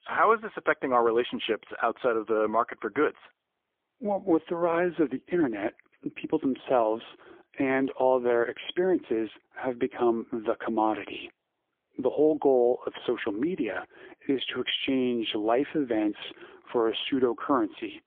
how is this affecting our relationships outside of the market for goods well with the rise of the internet people themselves and all their experiences have become the commodity the whole goal of social media is to exchange life events for a pseudo currency.